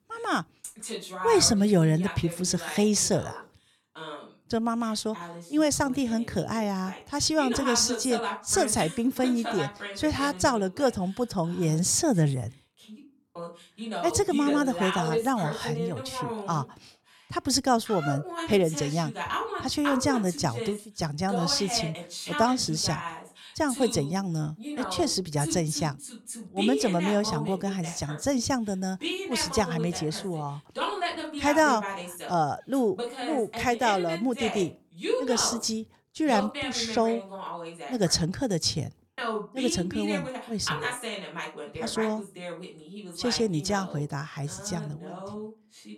妈妈为什么有人的皮肤是黑色的？这妈妈说：“因为上帝很可爱啊，他希望这个世界色彩缤纷一点，所以他造了各同不同颜色的人。”诶，这个妈妈的回答让我很有趣啊！她不是告诉我们黑人怎样，她却用这样的角度去讲这样的事情。我当时想，这样会怎样呢？诶，确实比较正向。我们怎么没有想过跟孩子讲正向的呢？故事这样还没结束哦，开到呃路。路开到了目的地，那个司机居然不收那个乘客的钱。那个乘客问：“为什么？”他说：“谢谢你这样回答孩子这样的问题